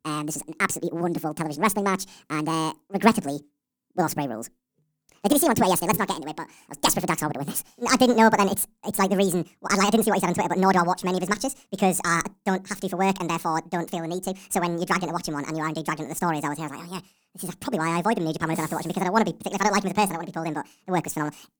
Um, this is an absolutely wonderful television wrestling match. And uh, regrettably, Will spray rules. Now, did you see him on Twitter yesterday? Let's not get into it, but I was desperate for Dax Harwood to win this. No, I didn't know, but then it's... It's like the reason I didn't see what he said on Twitter, but nor do I watch many of his matches because I don't have to for work and therefore don't feel the need to. So when you're dragged into watching one and you are indeed dragged into the story, as I was here, I was like, oh yeah, this is probably why I avoid them. In New Japan when I don't have to watch them because I don't want to be particularly if I don't like him as a person, I don't want to be pulled in. But the work was phenomenal,